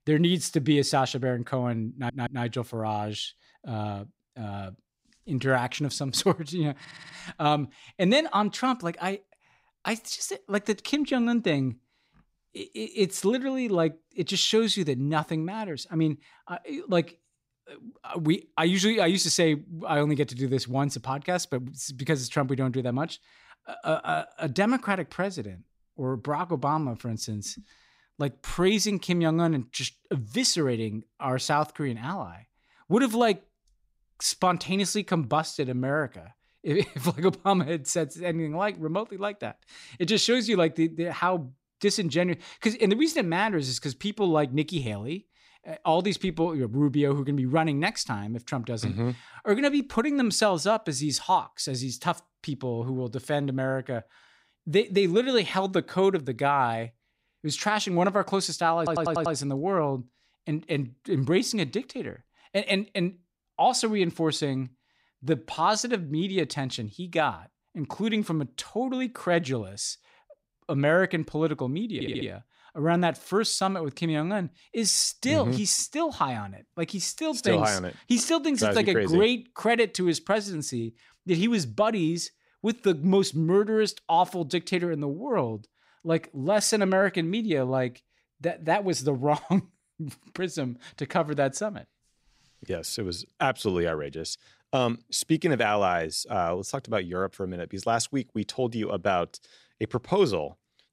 there needs to be a sasha baron cohen nigel farage uh, uh, interaction of some sort you know um and then on trump like i i just like the kim jong-un thing it, it's literally like it just shows you that nothing matters i mean like we i usually i used to say i only get to do this once a podcast but because it's trump we don't do that much a, a, a democratic president or barack obama for instance like praising kim jong-un and just eviscerating our south korean ally would have like Spontaneously combusted America if, if like Obama had said anything like remotely like that. It just shows you like the, the how disingenuous. Because and the reason it matters is because people like Nikki Haley, uh, all these people, you know, Rubio, who are going to be running next time if Trump doesn't, mm-hmm. are going to be putting themselves up as these hawks, as these tough people who will defend America. They they literally held the code of the guy who's trashing one of our closest allies in the world and and embracing a dictator and and and also reinforcing the positive media attention he got including from a totally credulous american political media around that first summit with kim jong un is still mm-hmm. he's still high on it like he still, still thinks high on it. he still thinks it's like a great credit to his presidency that he was buddies with the most murderous awful dictator in the world like less than american media like that that was the wrong prism to cover that summit Yes, it was absolutely outrageous. Um, speaking of allies, uh, let's talk about Europe for a minute. Because last week we told you about a proposal